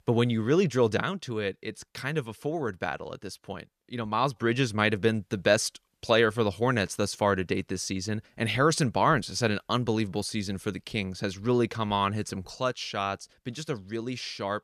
But when you really drill down to it, it's kind of a forward battle at this point. You know, Miles Bridges might have been the best. Player for the Hornets thus far to date this season. And Harrison Barnes has had an unbelievable season for the Kings, has really come on, hit some clutch shots, been just a really sharp